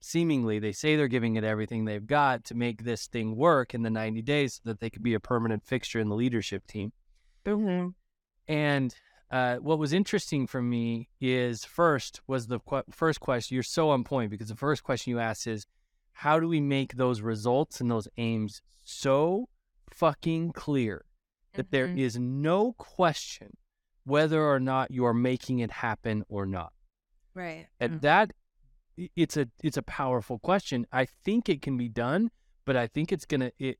seemingly they say they're giving it everything they've got to make this thing work in the 90 days so that they could be a permanent fixture in the leadership team mm-hmm. and uh, what was interesting for me is first was the qu- first question you're so on point because the first question you asked is how do we make those results and those aims so fucking clear that mm-hmm. there is no question whether or not you're making it happen or not? right? And mm-hmm. that it's a it's a powerful question. I think it can be done, but I think it's gonna it